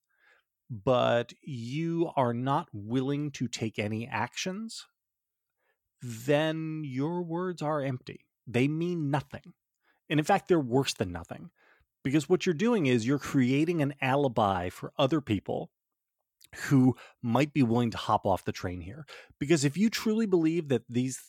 But you are not willing to take any actions, then your words are empty. They mean nothing. And in fact, they're worse than nothing. Because what you're doing is you're creating an alibi for other people who might be willing to hop off the train here. Because if you truly believe that these,